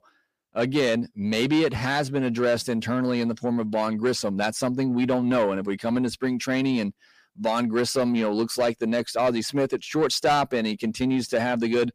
Again, maybe it has been addressed internally in the form of Von Grissom. That's something we don't know. And if we come into spring training and Von Grissom, you know, looks like the next Audie Smith at shortstop, and he continues to have the good